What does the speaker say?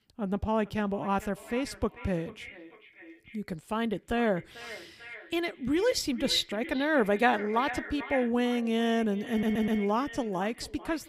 on the Polly Campbell author Facebook page. You can find it there, and it really seemed to strike a nerve. I got lots of people weighing in and, and lots of likes because